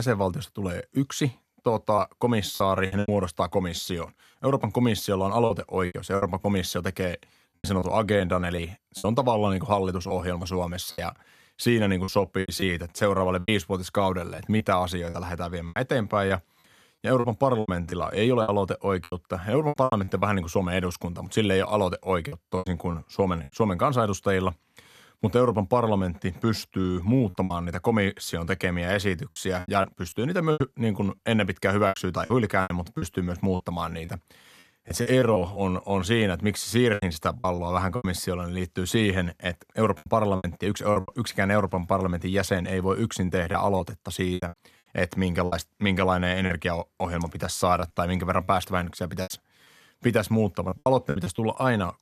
tulee yksi tuota, komissaari, ja ne muodostaa komissioon. Euroopan komissiolla on aloiteoikeus, Euroopan komissio tekee niin sanotun agendan, eli se on tavallaan niin kuin hallitusohjelma Suomessa, ja siinä niin kuin sopii siitä, että seuraavalle viisivuotiskaudelle, että mitä asioita lähdetään viemään eteenpäin, ja Euroopan parlamentilla ei ole aloiteoikeutta. Euroopan parlamentti on vähän niin kuin Suomen eduskunta, mutta sillä ei ole aloiteoikeutta, toisin kuin Suomen, Suomen kansanedustajilla mutta Euroopan parlamentti pystyy muuttamaan niitä komission tekemiä esityksiä ja pystyy niitä myös niin kuin ennen pitkään hyväksyä tai ylikään, mutta pystyy myös muuttamaan niitä. Et se ero on, on siinä, että miksi siirsin sitä palloa vähän komissiolle, liittyy siihen, että Euroopan parlamentti yks Euroopan, yksikään Euroopan parlamentin jäsen ei voi yksin tehdä aloitetta siitä, että minkälainen energiaohjelma pitäisi saada tai minkä verran päästövähennyksiä pitäisi muuttaa, muuttamaan. aloitteen pitäisi tulla aina